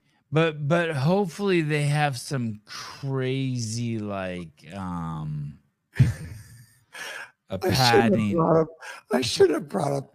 but but hopefully they have some crazy like. Um- A I, should up, I should have brought up